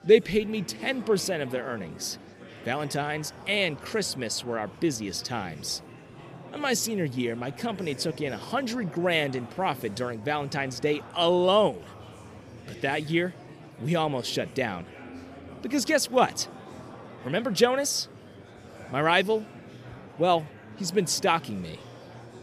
They paid me 10 percent of their earnings. Valentine's and Christmas were our busiest times. On my senior year, my company took in a hundred grand in profit during Valentine's Day alone. But that year, we almost shut down. Because guess what? Remember Jonas? My rival? Well, he's been stalking me.